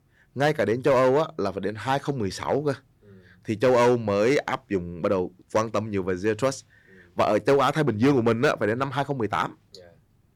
ngay cả đến châu Âu á là phải đến 2016 cơ. Thì châu Âu mới áp dụng bắt đầu quan tâm nhiều về Zero và ở châu Á Thái Bình Dương của mình á, phải đến năm 2018